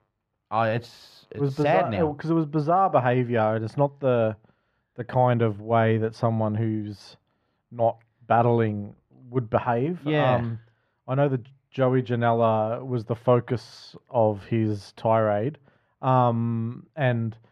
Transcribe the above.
Oh, it's it's it was sad bizarre, now because it was bizarre behaviour. It's not the the kind of way that someone who's not battling would behave. Yeah. Um, I know that Joey Janella was the focus of his tirade, um, and